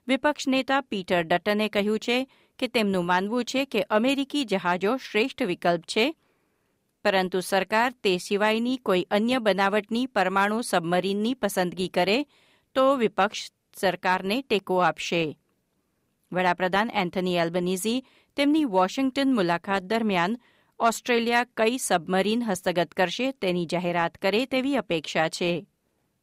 વિપક્ષ નેતા પીટર ડટને કહ્યું છે કે તેમનું માનવું છે કે અમેરિકી જહાજો શ્રેષ્ઠ વિકલ્પ છે પરંતુ સરકાર તે સિવાયની કોઈ અન્ય બનાવટની પરમાણુ સબમરીનની પસંદગી કરે તો વિપક્ષ સરકારને ટેકો આપશે વડાપ્રધાન એન્થની એલ્બનીઝી તેમની વોશિંગ્ટન મુલાકાત દરમિયાન ઓસ્ટ્રેલિયા કઈ સબમરીન હસ્તગત કરશે તેની જાહેરાત કરે તેવી અપેક્ષા છે